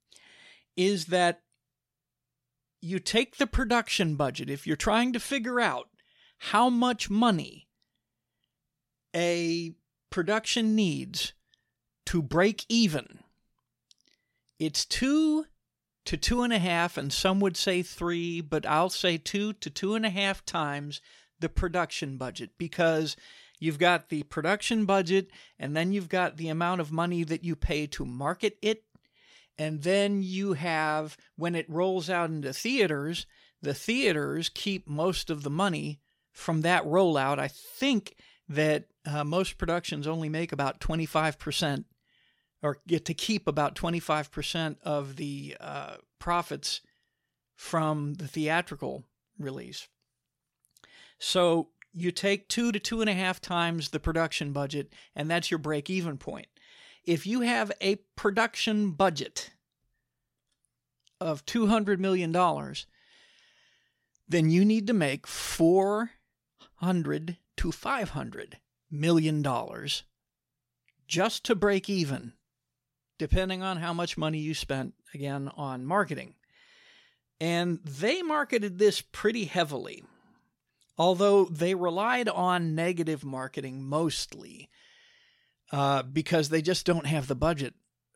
is that you take the production budget, if you're trying to figure out how much money a production needs to break even, it's two to two and a half, and some would say three, but I'll say two to two and a half times. The production budget, because you've got the production budget, and then you've got the amount of money that you pay to market it. And then you have, when it rolls out into theaters, the theaters keep most of the money from that rollout. I think that uh, most productions only make about 25%, or get to keep about 25% of the uh, profits from the theatrical release. So, you take two to two and a half times the production budget, and that's your break even point. If you have a production budget of $200 million, then you need to make $400 to $500 million just to break even, depending on how much money you spent, again, on marketing. And they marketed this pretty heavily. Although they relied on negative marketing mostly, uh, because they just don't have the budget